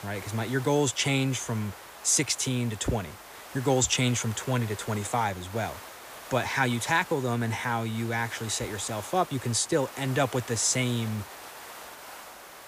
right because your goals change from 16 to 20 your goals change from 20 to 25 as well but how you tackle them and how you actually set yourself up, you can still end up with the same